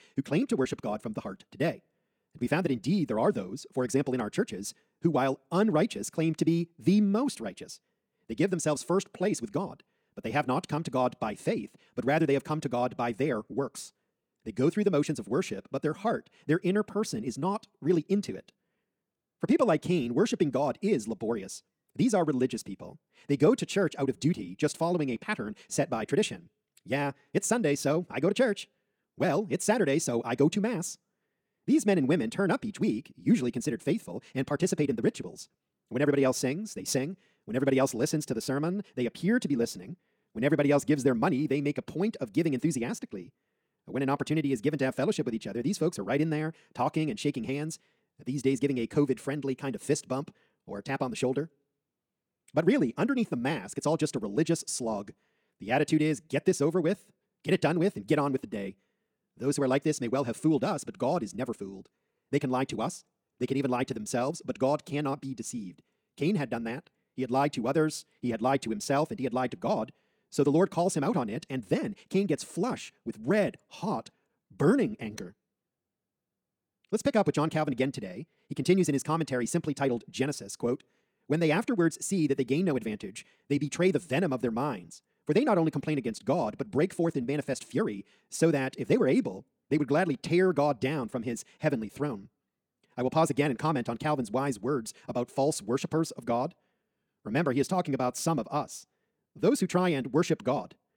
who claim to worship God from the heart today. And we found that indeed there are those, for example, in our churches, who, while unrighteous, claim to be the most righteous. They give themselves first place with God, but they have not come to God by faith. But rather, they have come to God by their works. They go through the motions of worship, but their heart, their inner person, is not really into it. For people like Cain, worshiping God is laborious. These are religious people. They go to church out of duty, just following a pattern set by tradition. Yeah, it's Sunday, so I go to church. Well, it's Saturday, so I go to Mass. These men and women turn up each week, usually considered faithful, and participate in the rituals. When everybody else sings, they sing. When everybody else listens to the sermon, they appear to be listening. When everybody else gives their money, they make a point of giving enthusiastically. When an opportunity is given to have fellowship with each other, these folks are right in there talking and shaking hands these days giving a covid friendly kind of fist bump or a tap on the shoulder. but really underneath the mask it's all just a religious slug the attitude is get this over with get it done with and get on with the day those who are like this may well have fooled us but god is never fooled they can lie to us. They can even lie to themselves, but God cannot be deceived. Cain had done that. He had lied to others, he had lied to himself, and he had lied to God. So the Lord calls him out on it, and then Cain gets flush with red, hot, burning anger. Let's pick up with John Calvin again today. He continues in his commentary, simply titled Genesis, quote, when they afterwards see that they gain no advantage, they betray the venom of their minds; for they not only complain against god, but break forth in manifest fury, so that, if they were able, they would gladly tear god down from his heavenly throne. i will pause again and comment on calvin's wise words about false worshippers of god. remember, he is talking about some of us. Those who try and worship God,